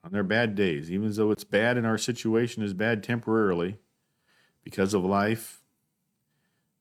on their bad days, even though it's bad in our situation is bad temporarily, because of life.